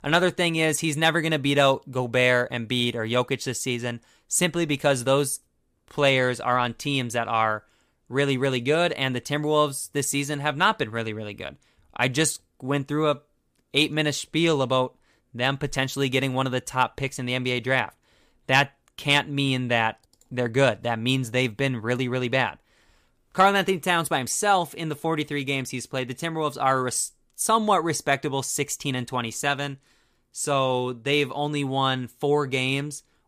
Another thing is he's never going to beat out Gobert and Beat or Jokic this season simply because those players are on teams that are really really good and the Timberwolves this season have not been really really good. I just went through a 8-minute spiel about them potentially getting one of the top picks in the NBA draft. That can't mean that they're good. That means they've been really really bad. Carl Anthony Towns by himself in the 43 games he's played. The Timberwolves are res- somewhat respectable 16 and 27. So they've only won four games